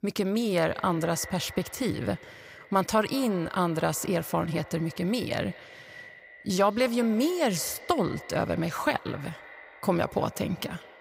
mycket mer andras perspektiv. Man tar in andras erfarenheter mycket mer. Jag blev ju mer stolt över mig själv, kom jag på att tänka.